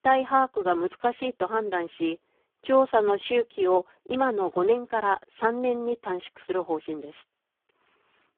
態把握が難しいと判断し、調査の周期を今の5年から3年に短縮する方針です